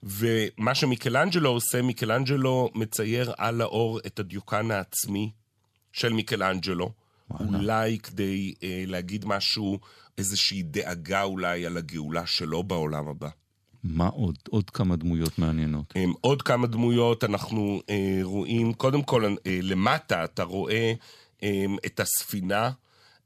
ומה שמיכלנג'לו עושה, מיכלנג'לו מצייר על האור את הדיוקן העצמי. של מיקלאנג'לו. וואנה. אולי כדי אה, להגיד משהו, איזושהי דאגה אולי על הגאולה שלו בעולם הבא. מה עוד, עוד כמה דמויות מעניינות. אה, עוד כמה דמויות אנחנו אה, רואים, קודם כל אה, למטה אתה רואה אה, את הספינה.